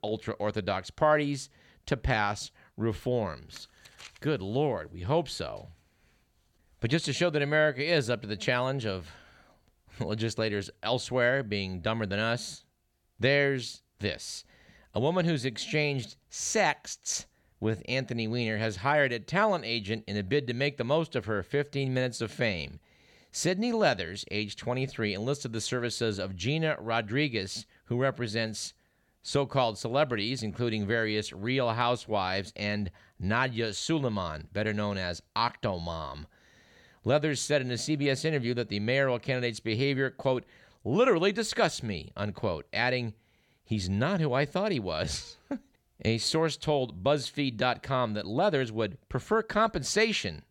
ultra orthodox parties, to pass reforms. Good Lord, we hope so. But just to show that America is up to the challenge of legislators elsewhere being dumber than us, there's this. A woman who's exchanged sexts with Anthony Weiner has hired a talent agent in a bid to make the most of her 15 minutes of fame. Sydney Leathers, age twenty three, enlisted the services of Gina Rodriguez, who represents so called celebrities, including various real housewives, and Nadia Suleiman, better known as Octomom. Leathers said in a CBS interview that the mayoral candidate's behavior quote literally disgusts me, unquote, adding he's not who I thought he was. a source told BuzzFeed.com that Leathers would prefer compensation